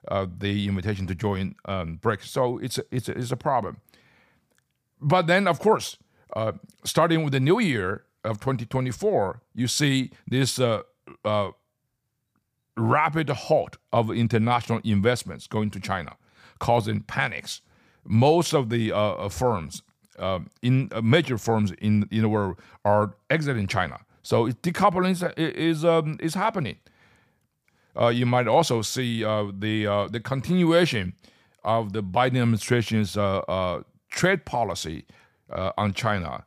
uh, the invitation to join um, brexit. so it's a, it's, a, it's a problem. but then, of course, uh, starting with the new year of 2024, you see this uh, uh, rapid halt of international investments going to china, causing panics. most of the uh, firms, uh, in uh, major firms in, in the world are exiting China. So decoupling is is, um, is happening. Uh, you might also see uh, the uh, the continuation of the Biden administration's uh, uh, trade policy uh, on China